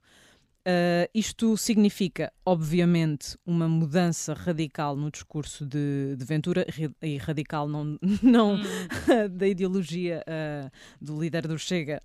isto significa, obviamente, uma mudança radical no discurso de, de Ventura e radical não, não hum. da ideologia uh, do líder do Chega,